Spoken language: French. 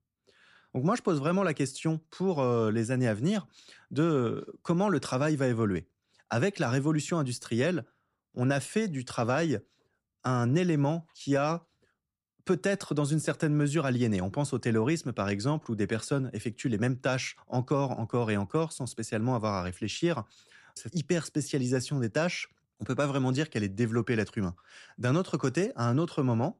Donc, moi, je pose vraiment la question pour euh, les années à venir de comment le travail va évoluer. Avec la révolution industrielle, on a fait du travail un élément qui a peut-être, dans une certaine mesure, aliéné. On pense au terrorisme, par exemple, où des personnes effectuent les mêmes tâches encore, encore et encore, sans spécialement avoir à réfléchir. Cette hyper spécialisation des tâches. On peut pas vraiment dire qu'elle ait développé l'être humain. D'un autre côté, à un autre moment,